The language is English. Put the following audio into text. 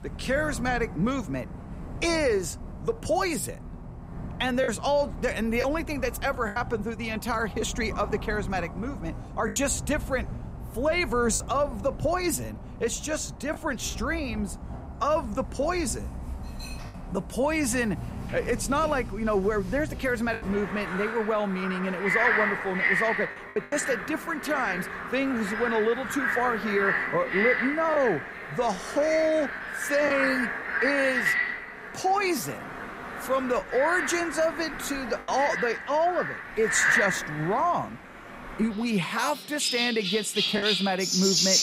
the charismatic movement is the poison. And there's all, and the only thing that's ever happened through the entire history of the charismatic movement are just different flavors of the poison. It's just different streams of the poison. The poison. It's not like you know where there's the charismatic movement and they were well meaning and it was all wonderful and it was all great. But just at different times, things went a little too far here or a little, no. The whole thing is poison. From the origins of it to the all the all of it, it's just wrong. We have to stand against the charismatic movement